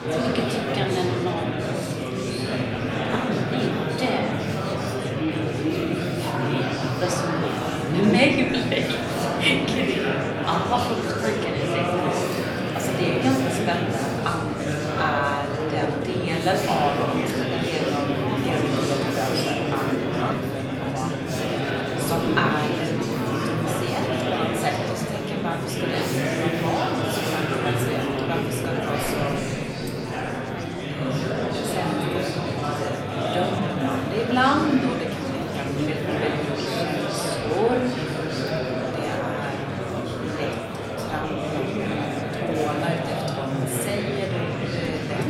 tyckanden och normer och åsikter kring det här med amning. Mm. Och det, vill jag gärna att du funderar och resonerar med mm. mig och Leif mm. kring. Mm. Ah, vad får du för tankar när jag säger så här? Alltså det är ju ganska spännande att amning är den delen av, om man ska säga, den delen av graviditet, födsel, amning eller uppfödning av barn. Mm. Som är väldigt kontroversiellt på något sätt och så tänker jag varför ska det ens behöva vara så kontroversiellt och varför ska det vara så Eh, man kan säga att det är lite dömande ibland mm. och det kan väcka det väcker väldigt mycket känslor. Det är lätt att trampa på någon på tårna utefter vad man säger då, och det är